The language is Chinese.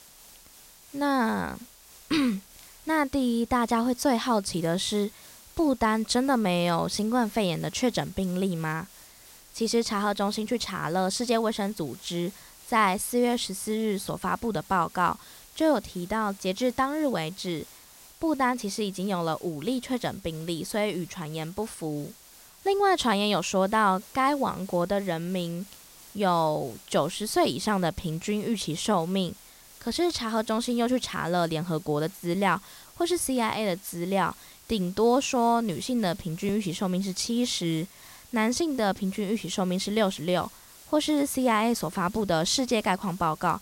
？那？那第一，大家会最好奇的是，不丹真的没有新冠肺炎的确诊病例吗？其实，查核中心去查了世界卫生组织在四月十四日所发布的报告，就有提到，截至当日为止，不丹其实已经有了五例确诊病例，所以与传言不符。另外，传言有说到该王国的人民有九十岁以上的平均预期寿命。可是查核中心又去查了联合国的资料，或是 CIA 的资料，顶多说女性的平均预期寿命是七十，男性的平均预期寿命是六十六，或是 CIA 所发布的世界概况报告